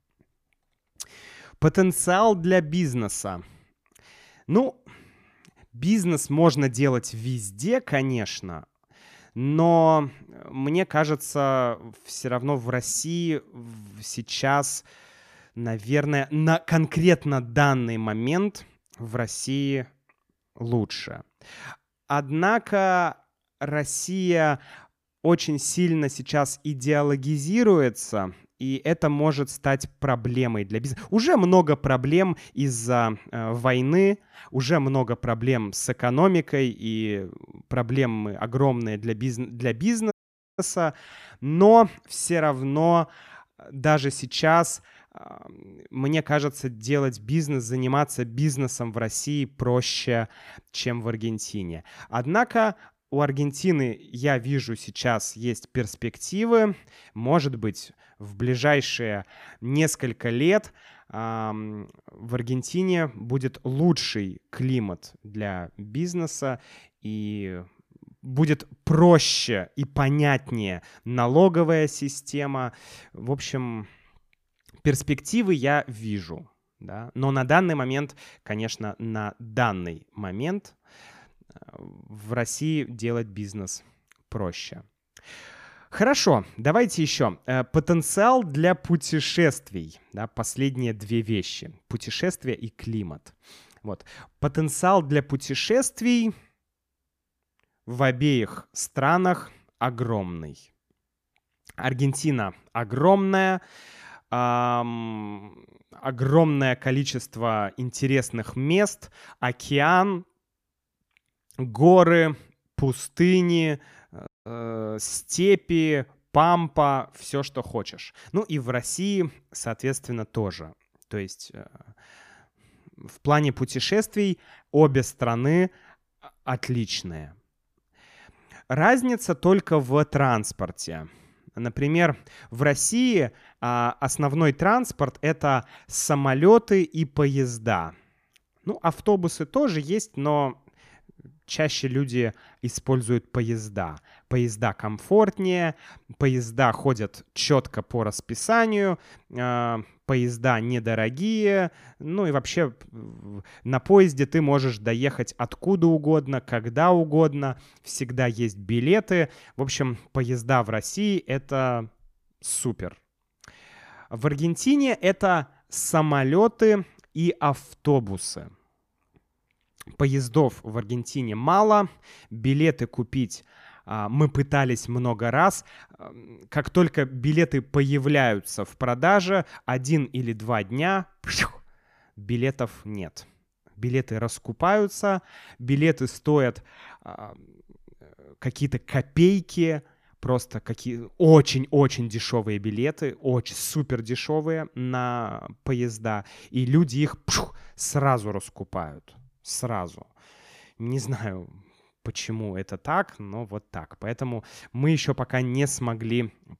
Потенциал для бизнеса. Ну, бизнес можно делать везде, конечно, но мне кажется, все равно в России сейчас, наверное, на конкретно данный момент в России лучше. Однако Россия очень сильно сейчас идеологизируется, и это может стать проблемой для бизнеса. Уже много проблем из-за э, войны, уже много проблем с экономикой и проблемы огромные для, биз... для бизнеса. Но все равно даже сейчас э, мне кажется, делать бизнес, заниматься бизнесом в России проще, чем в Аргентине. Однако у Аргентины, я вижу, сейчас есть перспективы. Может быть... В ближайшие несколько лет э, в Аргентине будет лучший климат для бизнеса и будет проще и понятнее налоговая система. В общем, перспективы я вижу. Да? Но на данный момент, конечно, на данный момент в России делать бизнес проще. Хорошо, давайте еще. Потенциал для путешествий. Да, последние две вещи. Путешествия и климат. Вот. Потенциал для путешествий в обеих странах огромный. Аргентина огромная. Эм, огромное количество интересных мест. Океан. Горы. пустыни степи, пампа, все, что хочешь. Ну и в России, соответственно, тоже. То есть в плане путешествий обе страны отличные. Разница только в транспорте. Например, в России основной транспорт это самолеты и поезда. Ну, автобусы тоже есть, но чаще люди используют поезда. Поезда комфортнее, поезда ходят четко по расписанию, поезда недорогие. Ну и вообще на поезде ты можешь доехать откуда угодно, когда угодно. Всегда есть билеты. В общем, поезда в России это супер. В Аргентине это самолеты и автобусы. Поездов в Аргентине мало. Билеты купить. Мы пытались много раз, как только билеты появляются в продаже один или два дня пшу, билетов нет. Билеты раскупаются, билеты стоят а, какие-то копейки, просто какие-то очень-очень дешевые билеты, очень супер дешевые на поезда, и люди их пшу, сразу раскупают. Сразу. Не знаю почему это так, но вот так. Поэтому мы еще пока не смогли